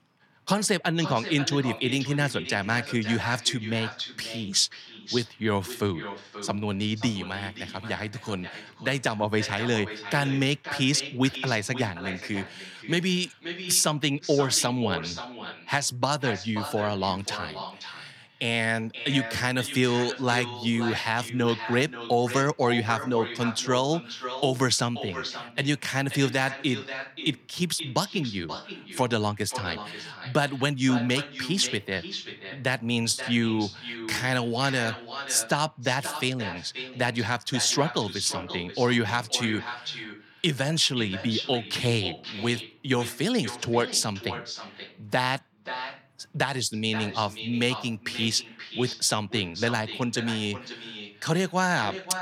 คอนเซปต์อันหนึ่งของ Intuitive Eating ที่น่าสนใจมากคือ you have to make peace with your food สำนวนนี้ดีมากนะครับอยากให้ทุกคนได้จำเอาไปใช้เลยการ make peace with อะไรสักอย่างหนึ่งคือ maybe something or someone has bothered you for a long time and you kind of feel like you have no grip over or you have no control over something and you kind of feel that it it keeps bugging you For the longest time, but when you make peace with it, that means you kind of want to stop that feelings that you have to struggle with something, or you have to eventually be okay with your feelings towards something. That that is the meaning of making peace with something. many people, they call it